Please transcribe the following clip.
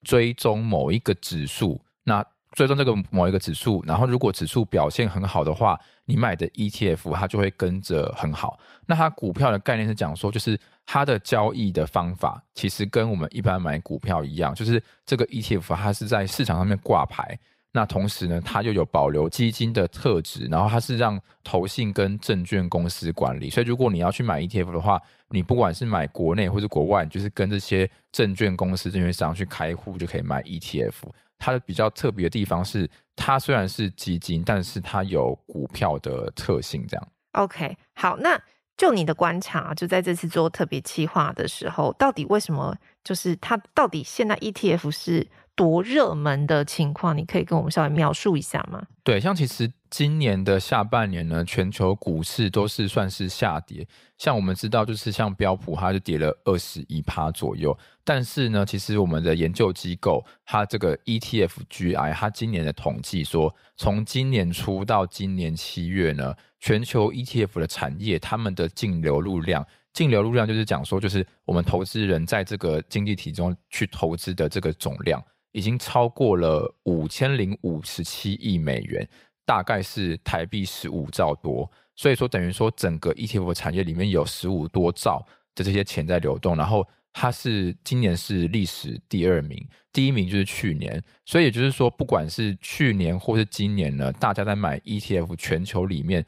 追踪某一个指数。那追踪这个某一个指数，然后如果指数表现很好的话，你买的 ETF 它就会跟着很好。那它股票的概念是讲说，就是。它的交易的方法其实跟我们一般买股票一样，就是这个 ETF 它是在市场上面挂牌，那同时呢它又有保留基金的特质，然后它是让投信跟证券公司管理。所以如果你要去买 ETF 的话，你不管是买国内或是国外，就是跟这些证券公司、证券商去开户就可以买 ETF。它的比较特别的地方是，它虽然是基金，但是它有股票的特性。这样 OK，好，那。就你的观察，就在这次做特别企划的时候，到底为什么？就是他到底现在 ETF 是？多热门的情况，你可以跟我们稍微描述一下吗？对，像其实今年的下半年呢，全球股市都是算是下跌。像我们知道，就是像标普，它就跌了二十一左右。但是呢，其实我们的研究机构，它这个 ETF GI，它今年的统计说，从今年初到今年七月呢，全球 ETF 的产业，他们的净流入量，净流入量就是讲说，就是我们投资人在这个经济体中去投资的这个总量。已经超过了五千零五十七亿美元，大概是台币十五兆多，所以说等于说整个 ETF 的产业里面有十五多兆的这些钱在流动，然后它是今年是历史第二名，第一名就是去年，所以也就是说，不管是去年或是今年呢，大家在买 ETF 全球里面